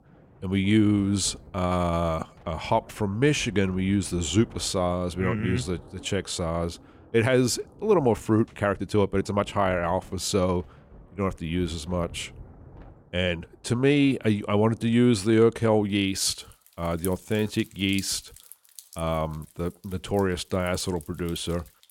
and we use uh, a hop from Michigan. We use the Zupa Saws. We don't mm-hmm. use the, the Czech size It has a little more fruit character to it, but it's a much higher alpha. So you don't have to use as much. And to me, I, I wanted to use the Urkel yeast, uh, the authentic yeast, um, the notorious diacetyl producer.